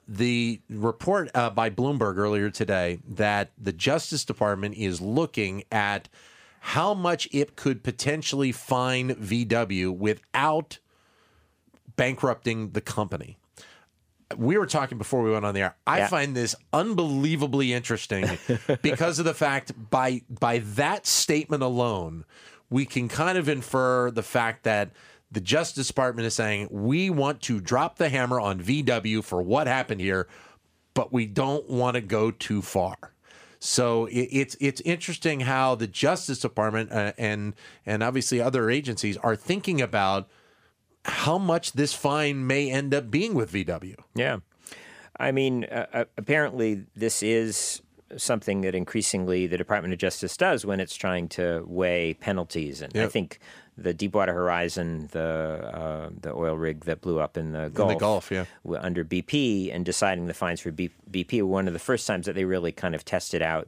the report uh, by bloomberg earlier today that the justice department is looking at how much it could potentially fine vw without bankrupting the company we were talking before we went on the air i yeah. find this unbelievably interesting because of the fact by by that statement alone we can kind of infer the fact that the justice department is saying we want to drop the hammer on vw for what happened here but we don't want to go too far so it, it's it's interesting how the justice department uh, and and obviously other agencies are thinking about how much this fine may end up being with VW? Yeah, I mean, uh, apparently this is something that increasingly the Department of Justice does when it's trying to weigh penalties. And yep. I think the Deepwater Horizon, the, uh, the oil rig that blew up in the Gulf, in the Gulf yeah. under BP, and deciding the fines for BP were one of the first times that they really kind of tested out